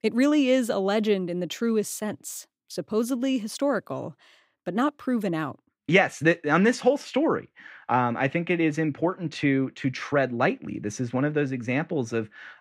It really is a legend in the truest sense, supposedly historical, but not proven out. Yes, on this whole story, um, I think it is important to to tread lightly. This is one of those examples of